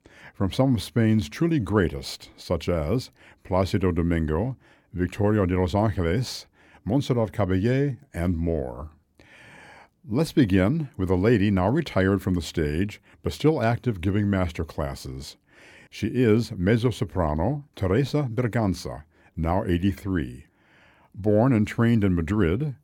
from some of Spain's truly greatest, such as Plácido Domingo, Victoria de los Angeles, Montserrat Caballé, and more. Let's begin with a lady now retired from the stage but still active giving master classes. She is mezzo-soprano Teresa Berganza, now 83. Born and trained in Madrid,